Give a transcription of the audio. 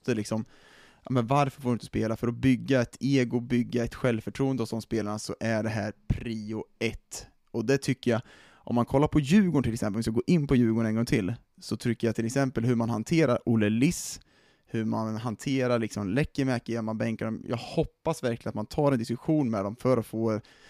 liksom... Ja, men varför får du inte spela? För att bygga ett ego, bygga ett självförtroende hos de spelarna så är det här prio ett. Och det tycker jag, om man kollar på Djurgården till exempel, om vi ska gå in på Djurgården en gång till, så tycker jag till exempel hur man hanterar Ole Liss, hur man hanterar Läkkemäki, liksom hur man bänkar dem. Jag hoppas verkligen att man tar en diskussion med dem för att få...